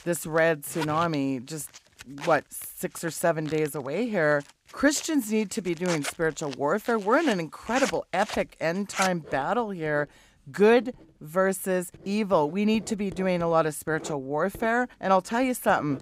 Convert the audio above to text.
this red tsunami, just what, six or seven days away here. Christians need to be doing spiritual warfare. We're in an incredible, epic end time battle here good versus evil. We need to be doing a lot of spiritual warfare. And I'll tell you something